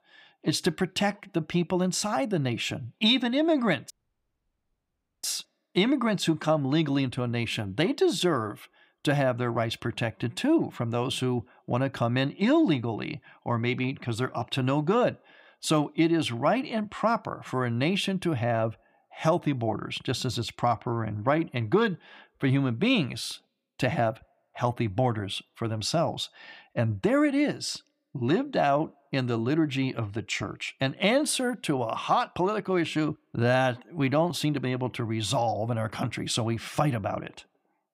It's to protect the people inside the nation, even immigrants. Immigrants who come legally into a nation, they deserve to have their rights protected too from those who want to come in illegally or maybe because they're up to no good. So it is right and proper for a nation to have. Healthy borders, just as it's proper and right and good for human beings to have healthy borders for themselves. And there it is, lived out in the liturgy of the church, an answer to a hot political issue that we don't seem to be able to resolve in our country. So we fight about it